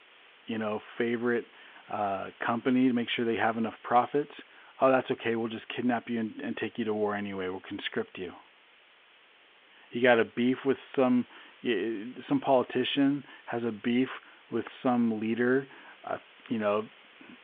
You know, favorite uh, company to make sure they have enough profits. Oh, that's okay. We'll just kidnap you and, and take you to war anyway. We'll conscript you. You got a beef with some some politician? Has a beef with some leader? Uh, you know,